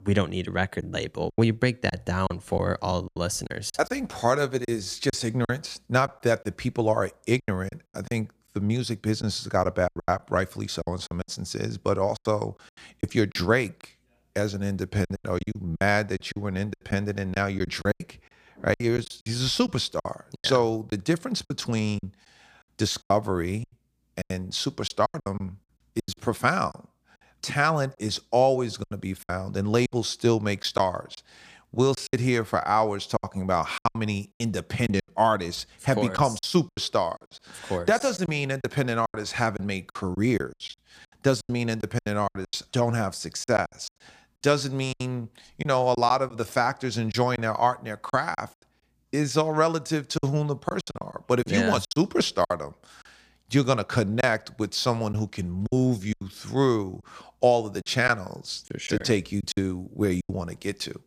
we don't need a record label? Will you break that down for all the listeners? I think part of it is just ignorance not that the people are ignorant, I think the music business has got a bad rap, rightfully so, in some instances. But also, if you're Drake as an independent, are you mad that you were an independent and now you're Drake? right he's, he's a superstar yeah. so the difference between discovery and superstardom is profound talent is always going to be found and labels still make stars we'll sit here for hours talking about how many independent artists of have course. become superstars of course. that doesn't mean independent artists haven't made careers doesn't mean independent artists don't have success doesn't mean, you know, a lot of the factors enjoying their art and their craft is all relative to whom the person are. But if yeah. you want superstardom, you're gonna connect with someone who can move you through all of the channels sure. to take you to where you want to get to.